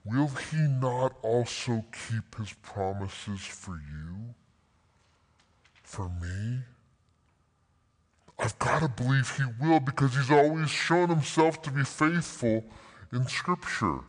will he not also keep his promises for you, for me? I've got to believe he will because he's always shown himself to be faithful in Scripture.